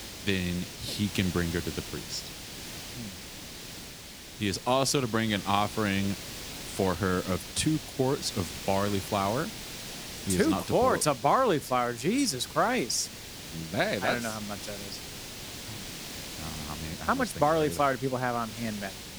then he can bring her to the priest. Hmm. He is also to bring an offering for her of two quarts of barley flour. He two quarts pour- of barley flour, Jesus Christ. Hey, that's- I don't know how much that is. I don't know how many... How, how much barley either. flour do people have on hand back then?